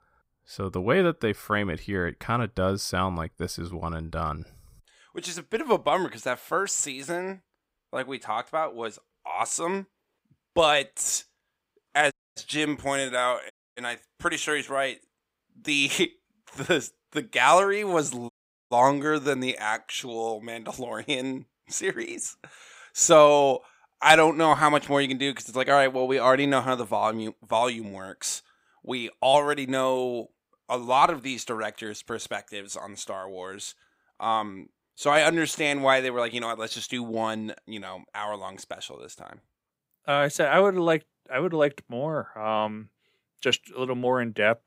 So the way that they frame it here, it kind of does sound like this is one and done. Which is a bit of a bummer, because that first season, like we talked about, was awesome. But as Jim pointed out, and I'm pretty sure he's right, the the, the gallery was longer than the actual Mandalorian series. So i don't know how much more you can do because it's like all right well we already know how the volume volume works we already know a lot of these directors perspectives on star wars um so i understand why they were like you know what, let's just do one you know hour long special this time uh, so i said i would have liked i would liked more um just a little more in